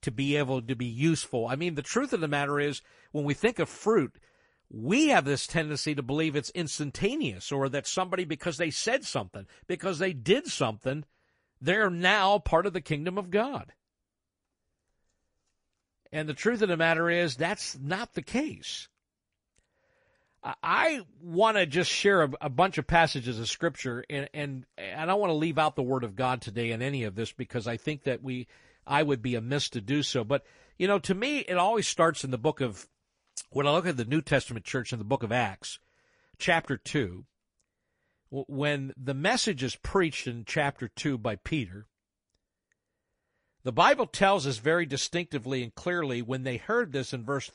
to be able to be useful i mean the truth of the matter is when we think of fruit we have this tendency to believe it's instantaneous or that somebody because they said something because they did something they're now part of the kingdom of god and the truth of the matter is, that's not the case. I want to just share a bunch of passages of Scripture, and, and I don't want to leave out the Word of God today in any of this because I think that we, I would be amiss to do so. But you know, to me, it always starts in the book of when I look at the New Testament Church in the book of Acts, chapter two, when the message is preached in chapter two by Peter. The Bible tells us very distinctively and clearly when they heard this in verse